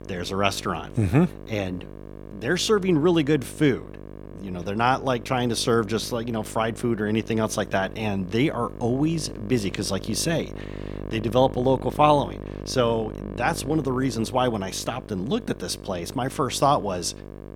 there's a restaurant. Mm-hmm. And they're serving really good food you know they're not like trying to serve just like you know fried food or anything else like that and they are always busy cuz like you say they develop a local following so that's one of the reasons why when i stopped and looked at this place my first thought was